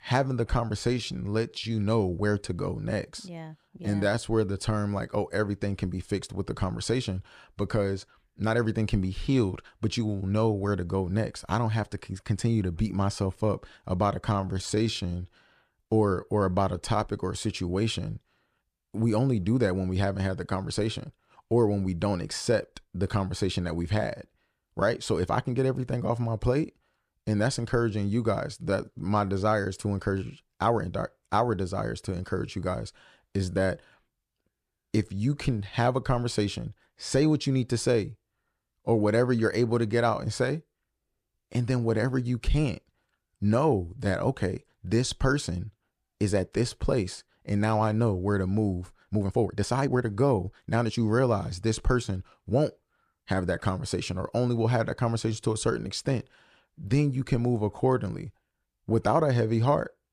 having the conversation lets you know where to go next. Yeah. Yeah. and that's where the term like "oh, everything can be fixed with the conversation" because not everything can be healed, but you will know where to go next. I don't have to c- continue to beat myself up about a conversation, or or about a topic or a situation. We only do that when we haven't had the conversation, or when we don't accept the conversation that we've had, right? So if I can get everything off my plate, and that's encouraging you guys, that my desire is to encourage our our desires to encourage you guys, is that if you can have a conversation, say what you need to say, or whatever you're able to get out and say, and then whatever you can't, know that okay, this person is at this place. And now I know where to move moving forward. Decide where to go now that you realize this person won't have that conversation or only will have that conversation to a certain extent. Then you can move accordingly without a heavy heart,